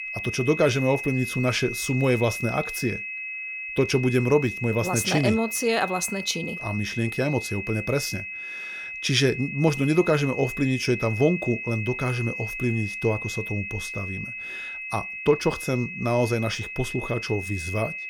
A to, čo dokážeme ovplyvniť, sú, naše, sú moje vlastné akcie. To, čo budem robiť, moje vlastné, vlastné činy. Vlastné emócie a vlastné činy. A myšlienky a emócie, úplne presne. Čiže možno nedokážeme ovplyvniť, čo je tam vonku, len dokážeme ovplyvniť to, ako sa tomu postavíme. A to, čo chcem naozaj našich poslucháčov vyzvať,